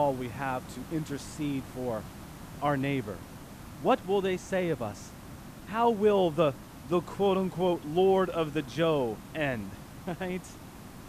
we have to intercede for our neighbor what will they say of us. How will the the quote unquote "Lord of the Joe end, right?